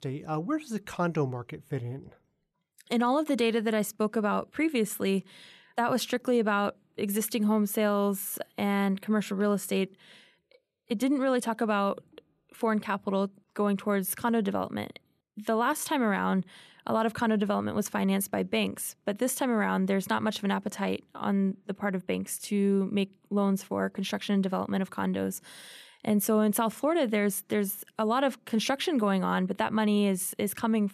uh, where does the condo market fit in? in all of the data that I spoke about previously, that was strictly about existing home sales and commercial real estate. It didn't really talk about foreign capital going towards condo development. The last time around, a lot of condo development was financed by banks, but this time around there's not much of an appetite on the part of banks to make loans for construction and development of condos. And so in South Florida there's there's a lot of construction going on, but that money is is coming